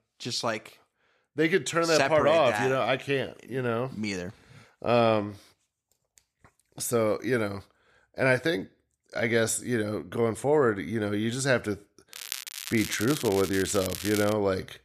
just like, they could turn that part off, that. you know. I can't, you know. Me either. Um, so, you know, and I think, I guess, you know, going forward, you know, you just have to th- be truthful with yourself, you know, like,